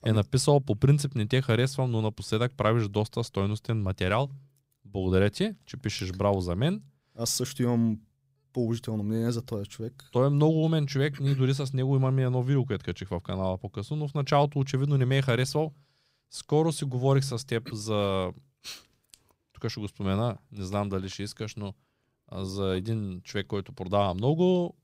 е написал, по принцип не те харесвам, но напоследък правиш доста стойностен материал. Благодаря ти, че пишеш браво за мен. Аз също имам положително мнение за този човек. Той е много умен човек, ние дори с него имаме едно видео, което качих в канала по-късно, но в началото очевидно не ме е харесвал. Скоро си говорих с теб за... Тук ще го спомена, не знам дали ще искаш, но за един човек, който продава много,